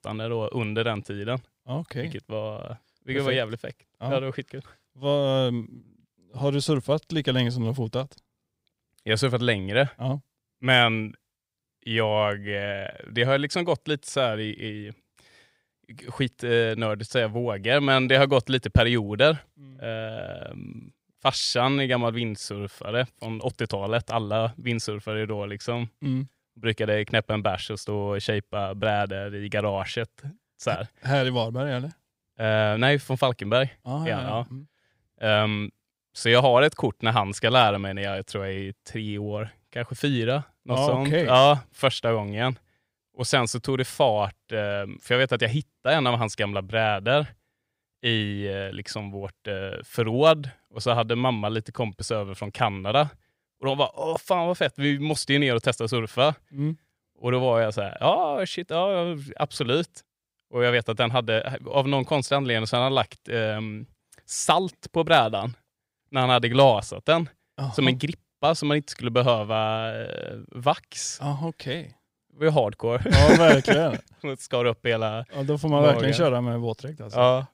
då under den tiden. Okay. Vilket var, vilket var jävligt ah. ja Det var skitkul. Va, har du surfat lika länge som du har fotat? Jag har surfat längre. Uh-huh. Men Jag det har liksom gått lite så här i, i skitnördigt att jag vågor, men det har gått lite perioder. Mm. Eh, farsan i gammal vindsurfare från 80-talet. Alla vindsurfare då liksom mm. brukade knäppa en bärs och stå och shapea brädor i garaget. Så här. H- här i Varberg eller? Eh, nej, från Falkenberg. Uh-huh, ja, ja. ja. Um, så jag har ett kort när han ska lära mig när jag, jag tror i jag tre, år Kanske fyra år. Ja, okay. ja, första gången. Och Sen så tog det fart, um, för jag vet att jag hittade en av hans gamla brädor i uh, liksom vårt uh, förråd. Och Så hade mamma lite kompis över från Kanada. Och De var åh oh, fan vad fett, vi måste ju ner och testa surfa. Mm. Och Då var jag så här, ja oh, shit, oh, absolut. Och jag vet att den hade den av någon konstig anledning så har han lagt um, salt på brädan när han hade glasat den. Uh-huh. Som en grippa så man inte skulle behöva vax. Uh, okay. Det var ju hardcore. Ja, verkligen. det upp hela ja, då får man vägen. verkligen köra med våtdräkt. Alltså. Ja,